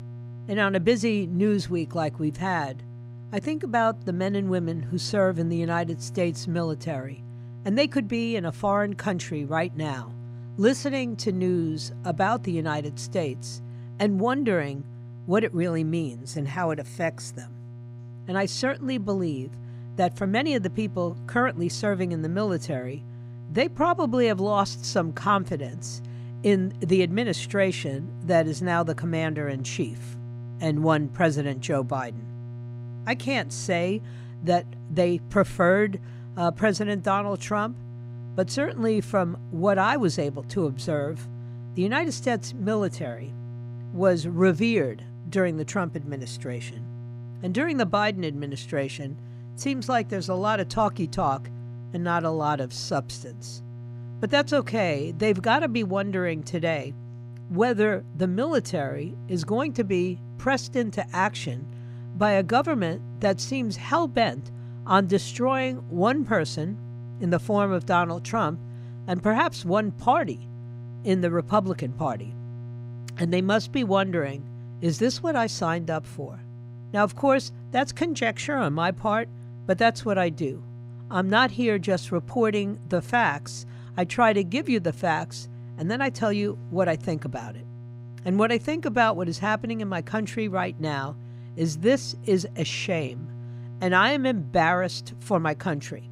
And on a busy news week like we've had, I think about the men and women who serve in the United States military. And they could be in a foreign country right now, listening to news about the United States and wondering what it really means and how it affects them. And I certainly believe that for many of the people currently serving in the military, they probably have lost some confidence in the administration that is now the commander in chief and one President Joe Biden. I can't say that they preferred. Uh, President Donald Trump, but certainly from what I was able to observe, the United States military was revered during the Trump administration. And during the Biden administration, it seems like there's a lot of talky talk and not a lot of substance. But that's okay. They've got to be wondering today whether the military is going to be pressed into action by a government that seems hell bent. On destroying one person in the form of Donald Trump and perhaps one party in the Republican Party. And they must be wondering is this what I signed up for? Now, of course, that's conjecture on my part, but that's what I do. I'm not here just reporting the facts. I try to give you the facts and then I tell you what I think about it. And what I think about what is happening in my country right now is this is a shame. And I am embarrassed for my country